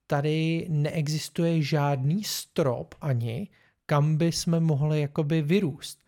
tady neexistuje žádný strop ani, kam by jsme mohli jakoby vyrůst.